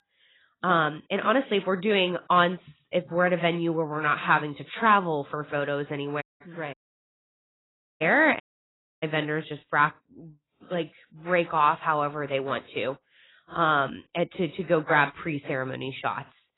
Um, and honestly, if we're doing on, if we're at a venue where we're not having to travel for photos anywhere, right? there, my vendors just break like break off however they want to, um, to to go grab pre ceremony shots.